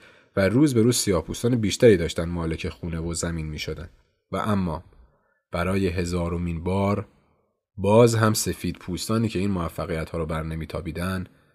و روز به روز سیاپوستان بیشتری داشتن مالک خونه و زمین شدند. و اما برای هزارمین بار باز هم سفید پوستانی که این موفقیت ها رو بر